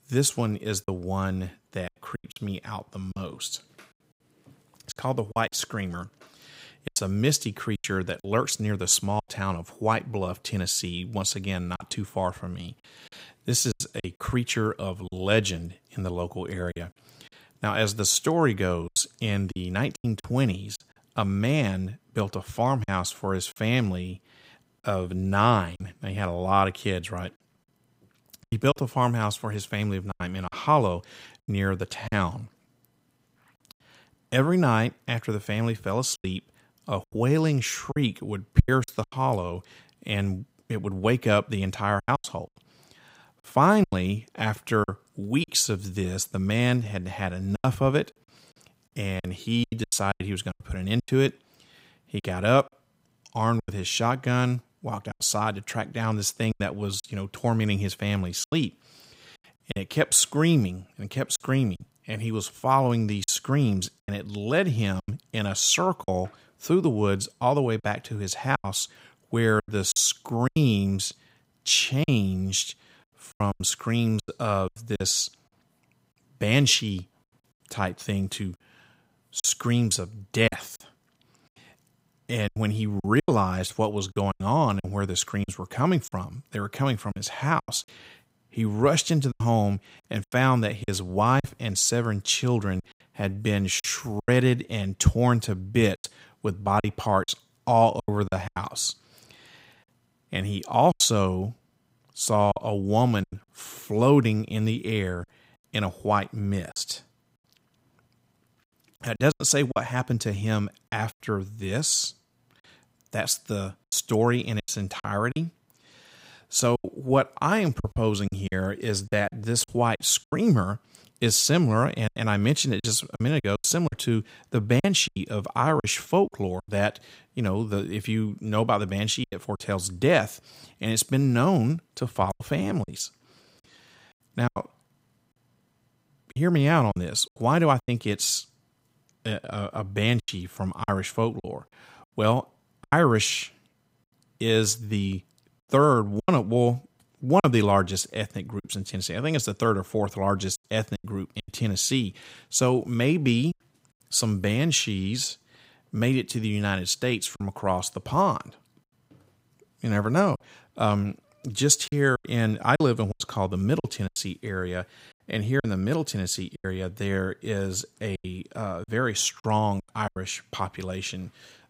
this one is the one that creeps me out the most it's called the white screamer. it's a misty creature that lurks near the small town of white bluff, tennessee, once again not too far from me. this is a creature of legend in the local area. now, as the story goes, in the 1920s, a man built a farmhouse for his family of nine. Now, he had a lot of kids, right? he built a farmhouse for his family of nine in a hollow near the town. Every night after the family fell asleep, a wailing shriek would pierce the hollow and it would wake up the entire household. Finally, after weeks of this, the man had had enough of it and he decided he was going to put an end to it. He got up, armed with his shotgun, walked outside to track down this thing that was, you know, tormenting his family's sleep. And it kept screaming and kept screaming. And he was following these screams, and it led him in a circle through the woods all the way back to his house, where the screams changed from screams of this banshee type thing to screams of death. And when he realized what was going on and where the screams were coming from, they were coming from his house. He rushed into the home and found that his wife and seven children had been shredded and torn to bits with body parts all over the house. And he also saw a woman floating in the air in a white mist. It doesn't say what happened to him after this, that's the story in its entirety. So what I am proposing here is that this white screamer is similar and, and I mentioned it just a minute ago similar to the banshee of Irish folklore that you know the if you know about the banshee it foretells death and it's been known to follow families. Now hear me out on this. Why do I think it's a, a banshee from Irish folklore? Well, Irish is the Third, one of well, one of the largest ethnic groups in Tennessee. I think it's the third or fourth largest ethnic group in Tennessee. So maybe some banshees made it to the United States from across the pond. You never know. Um, just here in, I live in what's called the Middle Tennessee area, and here in the Middle Tennessee area, there is a uh, very strong Irish population.